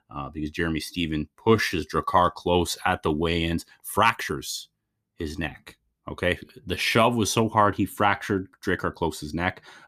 because Jeremy Stevens pushes Dracar Close at the weigh-ins, fractures his neck. Okay. The shove was so hard, he fractured Drake or close his neck.